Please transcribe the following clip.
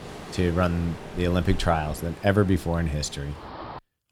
to run the olympic trials than ever before in history